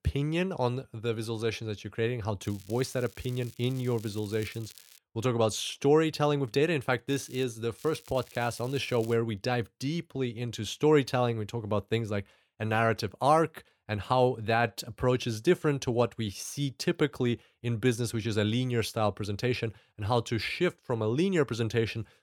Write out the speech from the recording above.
on the visualizations that you're creating, how to voice that opinion in your visualizations. We'll talk about storytelling with data. In fact, this is the first podcast on the show where we dive deeply into storytelling. We talk about things like a narrative arc. And how that approach is different to what we see typically in business, which is a linear style presentation, and how to shift from a linear presentation